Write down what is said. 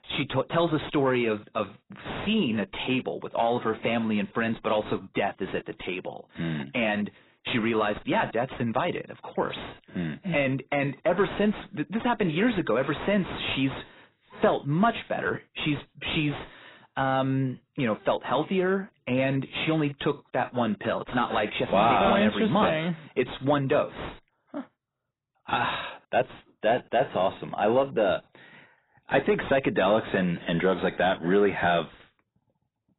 she t- tells a story of of seeing a table with all of her family and friends, but also death is at the table, mm. and she realized, yeah, death's invited, of course. Mm. Mm. And and ever since this happened years ago, ever since she's felt much better. She's she's um, you know felt healthier, and she only took that one pill. It's not like she has wow. to take so one every month. It's one dose. Ah, that's that that's awesome. I love the I think psychedelics and, and drugs like that really have